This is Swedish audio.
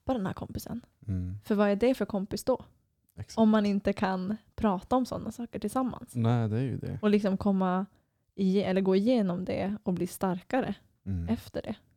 den här kompisen. Mm. För vad är det för kompis då? Exakt. Om man inte kan prata om sådana saker tillsammans. Nej, det det. är ju det. Och liksom komma igen, eller gå igenom det och bli starkare mm. efter det.